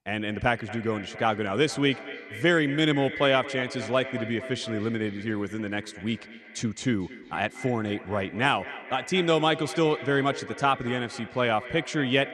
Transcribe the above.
and and the packers do go into chicago now this week very minimal playoff chances, likely to be officially eliminated here within the next week. Two-two uh, at four and eight right now. Uh, team though, Michael, still very much at the top of the NFC playoff picture, yet